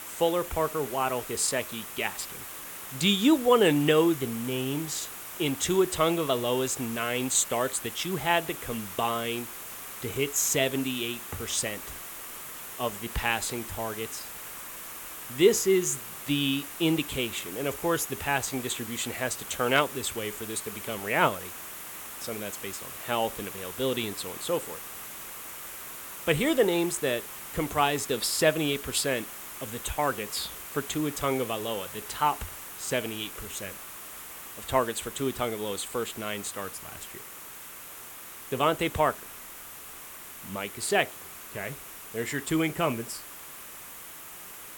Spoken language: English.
Fuller, Parker, Waddle, Kaseki, Gaskin. Do you want to know the names in Tonga Valoa's nine starts that you had to combine to hit 78% of the passing targets? this is the indication and of course the passing distribution has to turn out this way for this to become reality some of that's based on health and availability and so on and so forth but here are the names that comprised of 78% of the targets for tuatanga valoa the top 78% of targets for tuatanga valoa's first nine starts last year Devante parker mike Isecki, okay there's your two incumbents